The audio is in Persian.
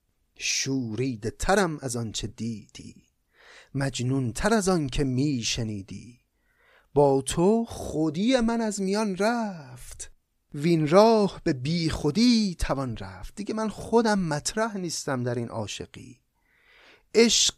ترم از آن چه دیدی مجنون تر از آن که با تو خودی من از میان رفت وین راه به بی خودی توان رفت دیگه من خودم مطرح نیستم در این عاشقی